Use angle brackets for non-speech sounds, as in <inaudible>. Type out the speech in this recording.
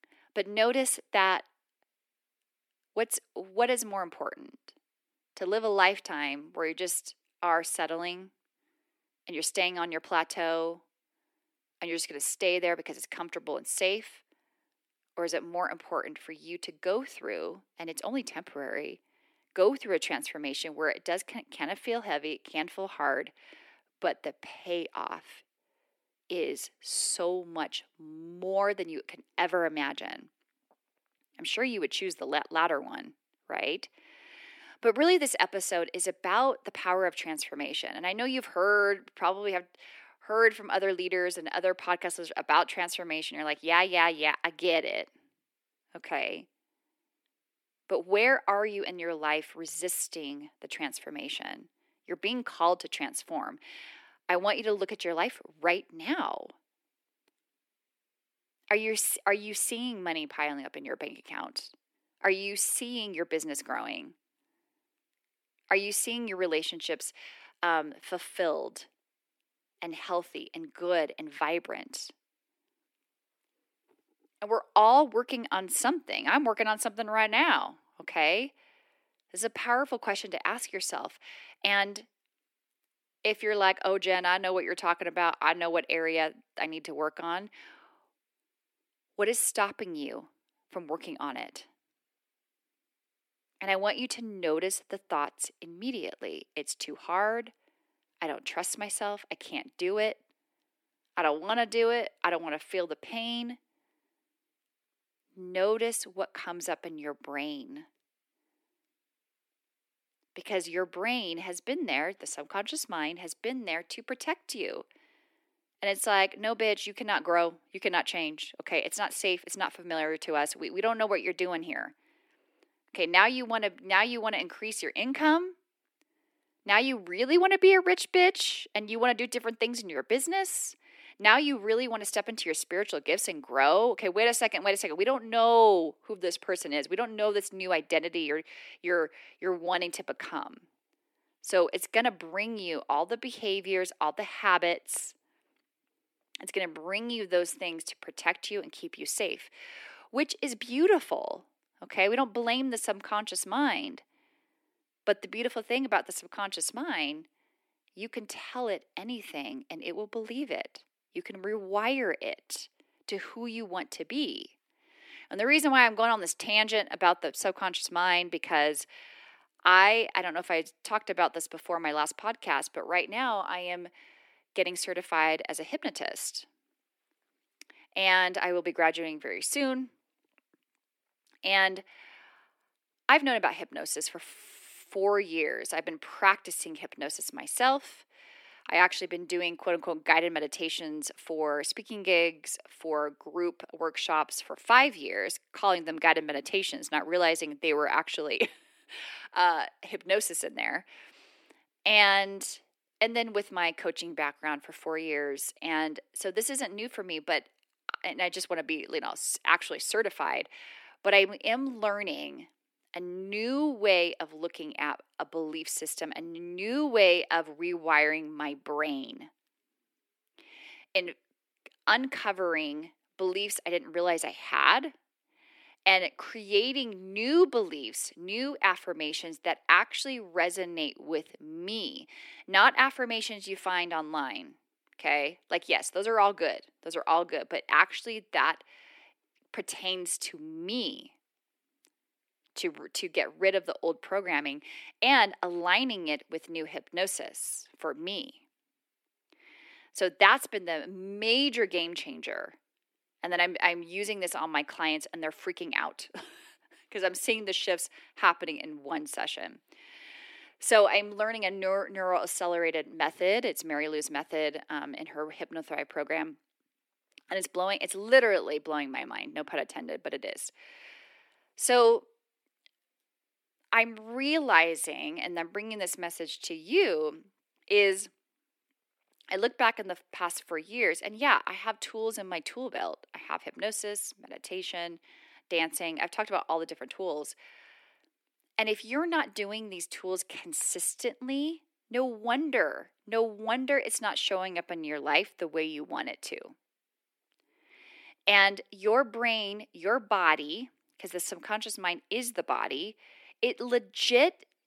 but notice that what's what is more important to live a lifetime where you just are settling and you're staying on your plateau and you're just going to stay there because it's comfortable and safe? Or is it more important for you to go through, and it's only temporary, go through a transformation where it does kind of feel heavy, it can feel hard, but the payoff is so much more than you can ever imagine? I'm sure you would choose the latter one, right? but really this episode is about the power of transformation and i know you've heard probably have heard from other leaders and other podcasters about transformation you're like yeah yeah yeah i get it okay but where are you in your life resisting the transformation you're being called to transform i want you to look at your life right now are you, are you seeing money piling up in your bank account are you seeing your business growing are you seeing your relationships um, fulfilled and healthy and good and vibrant? And we're all working on something. I'm working on something right now, okay? This is a powerful question to ask yourself. And if you're like, oh, Jen, I know what you're talking about, I know what area I need to work on. What is stopping you from working on it? And I want you to notice the thoughts immediately. It's too hard. I don't trust myself. I can't do it. I don't want to do it. I don't want to feel the pain. Notice what comes up in your brain. Because your brain has been there, the subconscious mind has been there to protect you. And it's like, no, bitch, you cannot grow. You cannot change. Okay. It's not safe. It's not familiar to us. We, we don't know what you're doing here okay now you want to now you want to increase your income now you really want to be a rich bitch and you want to do different things in your business now you really want to step into your spiritual gifts and grow okay wait a second wait a second we don't know who this person is we don't know this new identity you're, you're you're wanting to become so it's gonna bring you all the behaviors all the habits it's gonna bring you those things to protect you and keep you safe which is beautiful Okay, we don't blame the subconscious mind. But the beautiful thing about the subconscious mind, you can tell it anything and it will believe it. You can rewire it to who you want to be. And the reason why I'm going on this tangent about the subconscious mind because I I don't know if I talked about this before my last podcast, but right now I am getting certified as a hypnotist. And I will be graduating very soon and i've known about hypnosis for f- four years i've been practicing hypnosis myself i actually been doing quote unquote guided meditations for speaking gigs for group workshops for five years calling them guided meditations not realizing they were actually <laughs> uh, hypnosis in there and and then with my coaching background for four years and so this isn't new for me but and i just want to be you know actually certified but I am learning a new way of looking at a belief system, a new way of rewiring my brain and uncovering beliefs I didn't realize I had and creating new beliefs, new affirmations that actually resonate with me. Not affirmations you find online. Okay. Like, yes, those are all good. Those are all good. But actually, that. Pertains to me to, to get rid of the old programming and aligning it with new hypnosis for me. So that's been the major game changer. And then I'm I'm using this on my clients, and they're freaking out because <laughs> I'm seeing the shifts happening in one session. So I'm learning a neuro accelerated method, it's Mary Lou's method um, in her hypnothrive program. And it's blowing, it's literally blowing my mind. No pun intended, but it is. So I'm realizing, and then am bringing this message to you, is I look back in the past four years, and yeah, I have tools in my tool belt. I have hypnosis, meditation, dancing. I've talked about all the different tools. And if you're not doing these tools consistently, no wonder, no wonder it's not showing up in your life the way you want it to. And your brain, your body, because the subconscious mind is the body, it legit